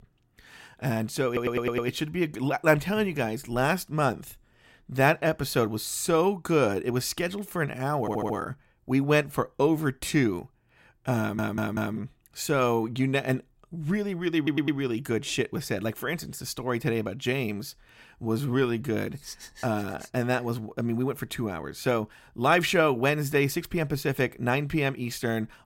and so it should be a, I'm telling you guys last month that episode was so good it was scheduled for an hour we went for over two um so you know and really really really good shit was said like for instance the story today about james was really good uh and that was i mean we went for two hours so live show wednesday 6 p.m pacific 9 p.m eastern